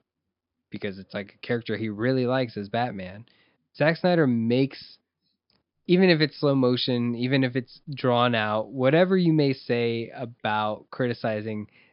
because it's like a character he really likes as Batman, Zack Snyder makes, even if it's slow motion, even if it's drawn out, whatever you may say about criticizing